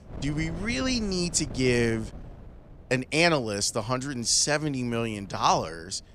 do we really need to give an analyst hundred and seventy million dollars